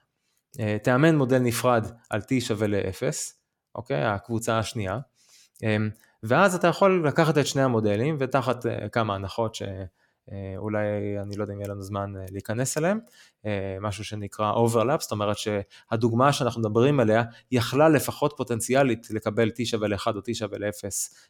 תאמן מודל נפרד על T שווה ל-0, אוקיי? Okay? הקבוצה השנייה. ואז אתה יכול לקחת את שני המודלים, ותחת כמה הנחות ש... אולי, אני לא יודע אם יהיה לנו זמן להיכנס אליהם, משהו שנקרא Overlap, זאת אומרת שהדוגמה שאנחנו מדברים עליה יכלה לפחות פוטנציאלית לקבל t שווה ל 1 או t שווה ל 0